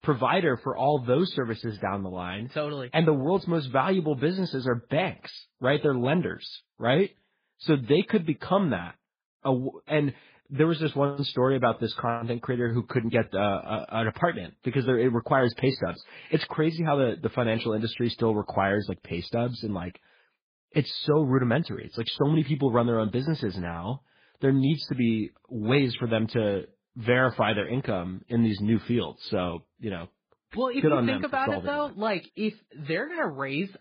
Provider for all those services down the line. Totally. And the world's most valuable businesses are banks, right? They're lenders, right? So they could become that. And there was this one story about this content creator who couldn't get a, a, an apartment because there, it requires pay stubs. It's crazy how the, the financial industry still requires like pay stubs and like it's so rudimentary. It's like so many people run their own businesses now. There needs to be ways for them to. Verify their income in these new fields. So, you know. Well, if good you think about it though, that. like if they're going to raise